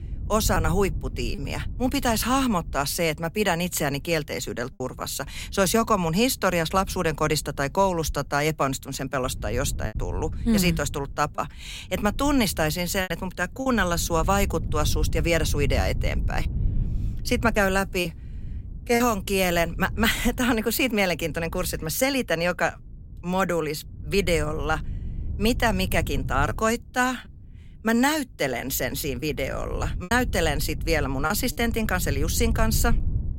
osana huipputiimiä. Mun pitäisi hahmottaa se, että mä pidän itseäni kielteisyydellä turvassa. Se olisi joko mun historias lapsuuden kodista tai koulusta tai epäonnistumisen pelosta tai jostain tullut. Mm. Ja siitä olisi tullut tapa. Että mä tunnistaisin sen, että mun pitää kuunnella sua, vaikuttua susta ja viedä sun idea eteenpäin. Sitten mä käyn läpi kehon kielen. Mä, mä, tämä on niin siitä mielenkiintoinen kurssi, että mä selitän joka moduulis videolla, mitä mikäkin tarkoittaa, mä näyttelen sen siinä videolla. Mä näyttelen sit vielä mun assistentin kanssa, eli Jussin kanssa.